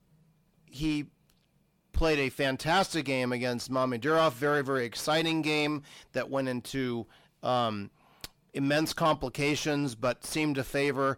he played a fantastic game against Mamediarov. Very, very exciting game that went into. Um, immense complications but seemed to favor